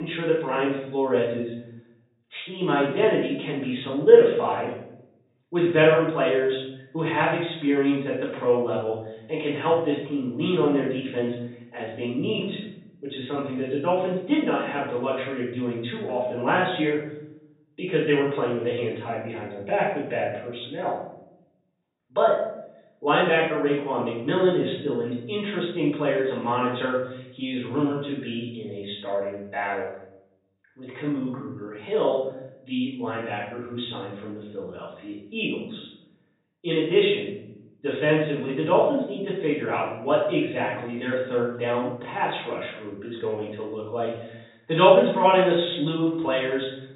that Brian Flores's team identity can be solidified with veteran players who have experience at the pro level and can help this team lean on their defense as they need to, which is something that the dolphins did not have the luxury of doing too often last year because they were playing with a hand tied behind their back with bad personnel. But Linebacker Raquan McMillan is still an interesting player to monitor. He is rumored to be in a starting battle with Kamu Gruger-Hill, the linebacker who signed from the Philadelphia Eagles. In addition, defensively, the Dolphins need to figure out what exactly their third down pass rush group is going to look like. The Dolphins brought in a slew of players